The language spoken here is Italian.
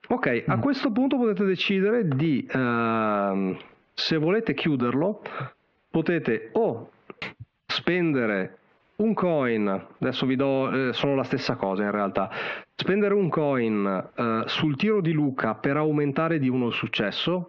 Ok, mm. a questo punto potete decidere di uh, se volete chiuderlo, potete o spendere un coin adesso vi do eh, sono la stessa cosa in realtà. Spendere un coin uh, sul tiro di luca per aumentare di uno il successo.